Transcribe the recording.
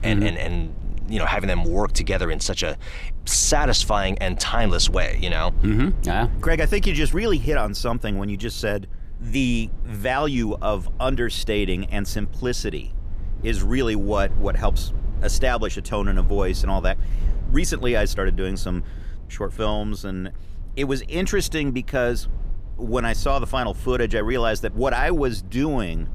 And, and, and, you know, having them work together in such a satisfying and timeless way, you know? Mm-hmm. Yeah. Greg, I think you just really hit on something when you just said the value of understating and simplicity is really what, what helps establish a tone and a voice and all that. Recently, I started doing some short films, and it was interesting because when I saw the final footage, I realized that what I was doing.